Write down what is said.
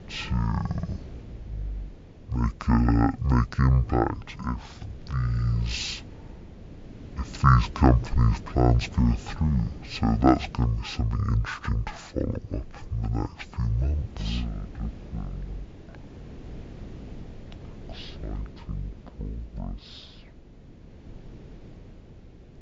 to mm. make a make impact if these if these companies' plans go through. So that's going to be something interesting to follow up in the next few months. Yeah, definitely exciting progress.